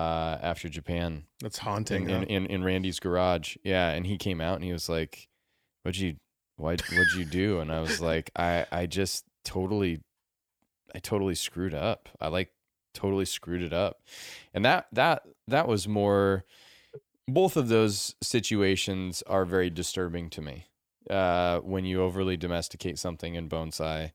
after Japan that's haunting in in, in in Randy's garage yeah and he came out and he was like what'd you why would you do and i was like i i just totally i totally screwed up i like totally screwed it up and that that that was more both of those situations are very disturbing to me uh when you overly domesticate something in bonsai